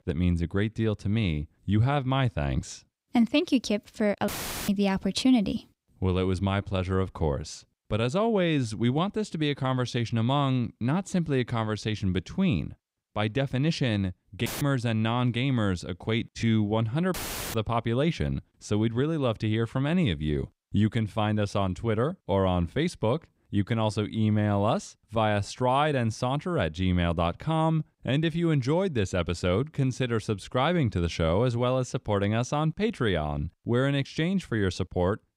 that means a great deal to me. You have my thanks. And thank you, Kip, for allowing the opportunity. Well, it was my pleasure, of course. But as always, we want this to be a conversation among, not simply a conversation between. By definition, gamers and non gamers equate to 100% of the population, so we'd really love to hear from any of you. You can find us on Twitter or on Facebook. You can also email us via strideandsaunter at gmail.com. And if you enjoyed this episode, consider subscribing to the show as well as supporting us on Patreon, where in exchange for your support,